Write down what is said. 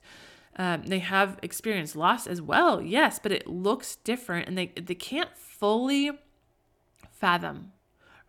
Um, they have experienced loss as well, yes, but it looks different, and they they can't fully fathom,